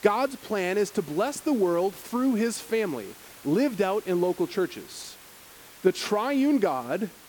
God's plan is to bless the world through His family, lived out in local churches. The triune God